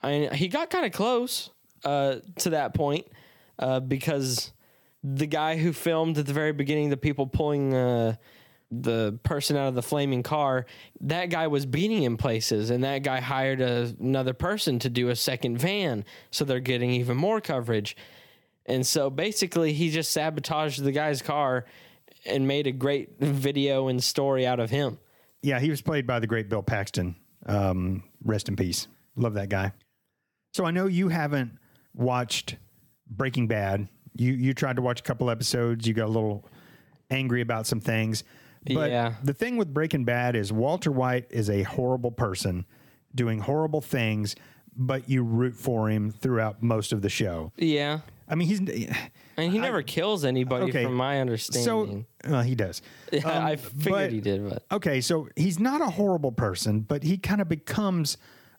I and mean, he got kind of close uh, to that point uh, because the guy who filmed at the very beginning the people pulling uh, the person out of the flaming car that guy was beating him places and that guy hired a, another person to do a second van so they're getting even more coverage and so basically he just sabotaged the guy's car and made a great video and story out of him. Yeah, he was played by the great Bill Paxton. Um, rest in peace. Love that guy. So I know you haven't watched Breaking Bad. You you tried to watch a couple episodes. You got a little angry about some things. But yeah. the thing with Breaking Bad is Walter White is a horrible person doing horrible things, but you root for him throughout most of the show. Yeah, I mean he's. And he never I, kills anybody, okay. from my understanding. Well, so, uh, he does. yeah, um, I figured but, he did, but Okay, so he's not a horrible person, but he kinda becomes